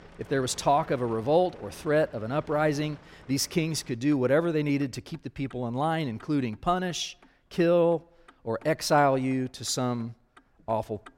if there was talk of a revolt or threat of an uprising these kings could do whatever they needed to keep the people in line including punish kill or exile you to some awful